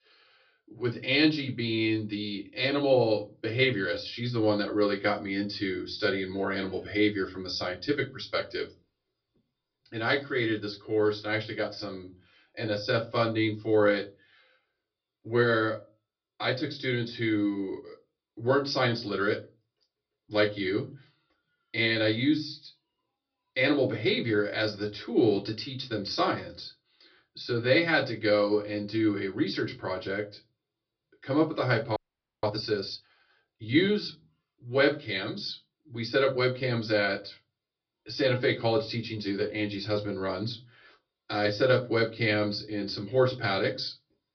with Angie being the animal behaviorist, she's the one that really got me into studying more animal behavior from a scientific perspective. And I created this course, and I actually got some NSF funding for it. Where I took students who weren't science literate, like you, and I used animal behavior as the tool to teach them science. So they had to go and do a research project, come up with a hypothesis, use webcams. We set up webcams at santa fe college teaching zoo that angie's husband runs i set up webcams in some horse paddocks